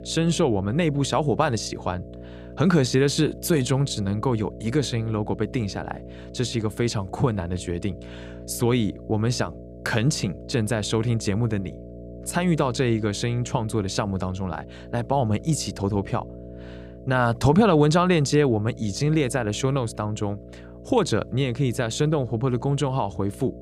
深受我们内部小伙伴的喜欢。很可惜的是，最终只能够有一个声音 logo 被定下来，这是一个非常困难的决定。所以我们想恳请正在收听节目的你。参与到这一个声音创作的项目当中来，来帮我们一起投投票。那投票的文章链接我们已经列在了 show notes 当中，或者你也可以在生动活泼的公众号回复